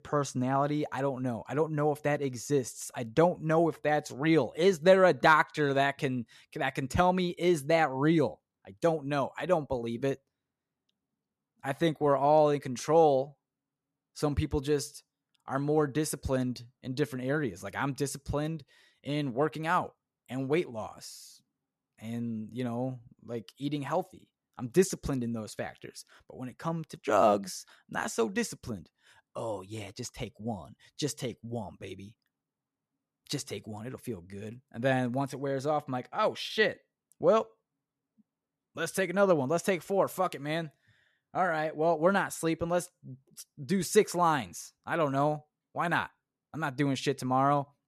personality I don't know I don't know if that exists I don't know if that's real is there a doctor that can that can tell me is that real I don't know I don't believe it I think we're all in control some people just are more disciplined in different areas like I'm disciplined in working out and weight loss and you know like eating healthy I'm disciplined in those factors but when it comes to drugs not so disciplined Oh yeah, just take one, just take one, baby. Just take one; it'll feel good. And then once it wears off, I'm like, oh shit. Well, let's take another one. Let's take four. Fuck it, man. All right. Well, we're not sleeping. Let's do six lines. I don't know why not. I'm not doing shit tomorrow.